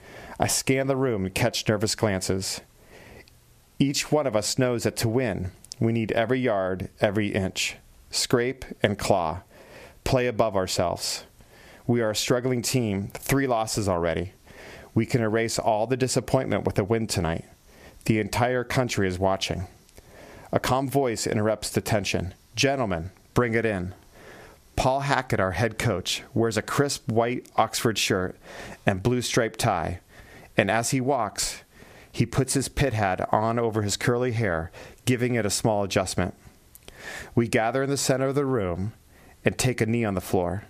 i scan the room and catch nervous glances. Each one of us knows that to win, we need every yard, every inch, scrape and claw, play above ourselves. We are a struggling team, three losses already. We can erase all the disappointment with a win tonight. The entire country is watching. A calm voice interrupts the tension. Gentlemen, bring it in. Paul Hackett, our head coach, wears a crisp white Oxford shirt and blue striped tie, and as he walks, he puts his pit hat on over his curly hair, giving it a small adjustment. We gather in the center of the room and take a knee on the floor,